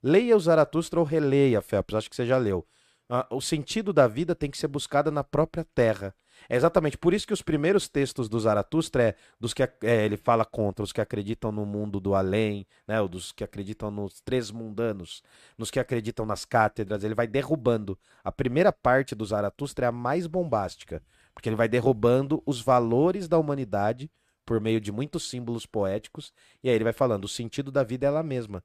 leia o Zarathustra ou releia Felps acho que você já leu a, o sentido da vida tem que ser buscada na própria terra, é exatamente por isso que os primeiros textos do Zaratustra é, dos que, é ele fala contra os que acreditam no mundo do além, né, ou dos que acreditam nos três mundanos nos que acreditam nas cátedras, ele vai derrubando, a primeira parte do Zaratustra é a mais bombástica porque ele vai derrubando os valores da humanidade por meio de muitos símbolos poéticos. E aí ele vai falando, o sentido da vida é ela mesma.